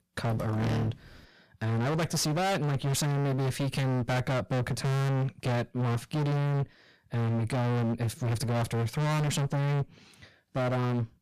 cub around? Yeah. And I would like to see that. And like you're saying, maybe if he can back up Bo Katan, get Moff Gideon, and we go and if we have to go after Thrawn or something. But um